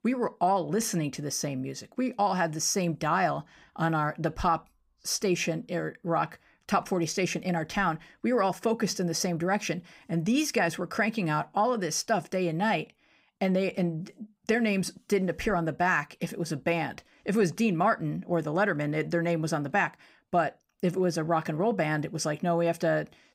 we were all listening to the same music we all had the same dial on our the pop station or rock top 40 station in our town we were all focused in the same direction and these guys were cranking out all of this stuff day and night and they and their names didn't appear on the back if it was a band if it was Dean Martin or the Letterman it, their name was on the back but if it was a rock and roll band, it was like, no, we have to